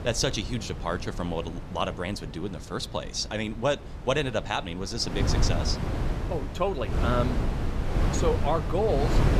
that's such a huge departure from what a lot of brands would do in the first place. I mean, what what ended up happening was this a big success? Oh, totally. Um so our goals,